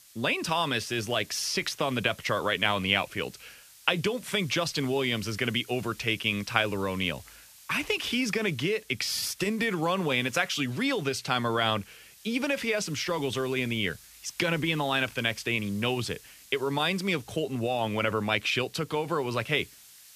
lane thomas is like sixth on the depth chart right now in the outfield i don't think justin williams is going to be overtaking tyler o'neill i think he's going to get extended runway and it's actually real this time around even if he has some struggles early in the year he's going to be in the lineup the next day and he knows it it reminds me of colton wong whenever mike schilt took over it was like hey